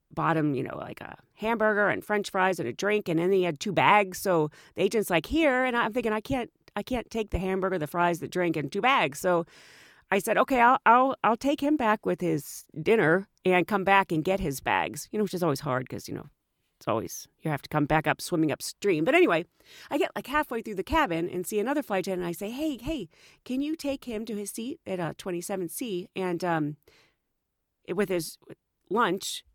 bought him, you know, like a hamburger and French fries and a drink, and then he had two bags. So the agent's like, "Here," and I'm thinking, "I can't, I can't take the hamburger, the fries, the drink, and two bags." So I said, "Okay, I'll, I'll, I'll take him back with his dinner and come back and get his bags." You know, which is always hard because you know. It's always you have to come back up swimming upstream but anyway i get like halfway through the cabin and see another flight attendant i say hey hey can you take him to his seat at a 27c and um, with his lunch